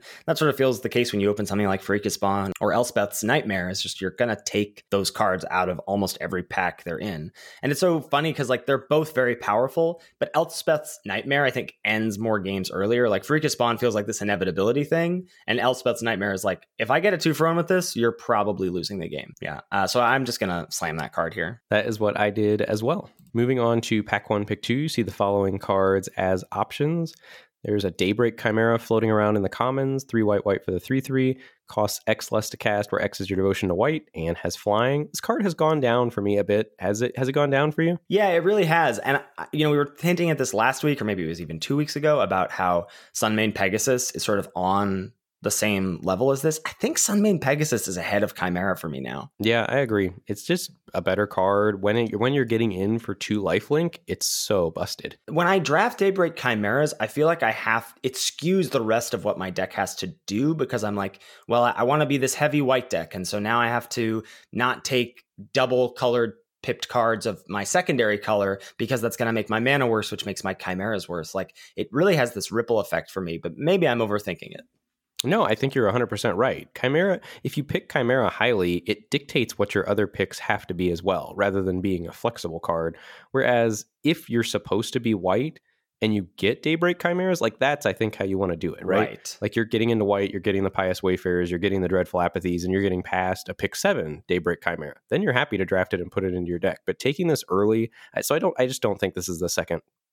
That sort of feels the case when you open something like Freak of Spawn or Elspeth's Nightmare. It's just you're going to take those cards out of almost every pack they're in. And it's so funny because, like, they're both very powerful, but Elspeth's Nightmare, I think, ends more games earlier. Like, Freak of Spawn feels like this inevitability thing, and Elspeth's Nightmare is like, if I get a two, Run with this, you're probably losing the game. Yeah. Uh, so I'm just gonna slam that card here. That is what I did as well. Moving on to pack one, pick two. You see the following cards as options. There's a daybreak chimera floating around in the commons, three white, white for the three, three, costs X less to cast, where X is your devotion to White, and has flying. This card has gone down for me a bit. Has it? Has it gone down for you? Yeah, it really has. And you know, we were hinting at this last week, or maybe it was even two weeks ago, about how Sun Pegasus is sort of on. The same level as this, I think Main Pegasus is ahead of Chimera for me now. Yeah, I agree. It's just a better card when it, when you are getting in for two Life Link. It's so busted. When I draft Daybreak Chimeras, I feel like I have it skews the rest of what my deck has to do because I am like, well, I want to be this heavy white deck, and so now I have to not take double colored pipped cards of my secondary color because that's going to make my mana worse, which makes my Chimeras worse. Like it really has this ripple effect for me. But maybe I am overthinking it. No, I think you're 100% right. Chimera, if you pick Chimera highly, it dictates what your other picks have to be as well, rather than being a flexible card. Whereas if you're supposed to be white and you get Daybreak Chimeras, like that's, I think, how you want to do it, right? right? Like you're getting into white, you're getting the Pious Wayfarers, you're getting the Dreadful Apathies, and you're getting past a pick seven Daybreak Chimera. Then you're happy to draft it and put it into your deck. But taking this early, so I don't, I just don't think this is the second.